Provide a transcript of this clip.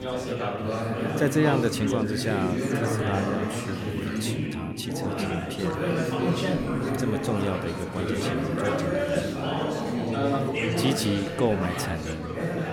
。在这样的情况之下，特斯拉要去维持它汽车晶片这么重要的一个关键性零组件的供应，积极购买产能。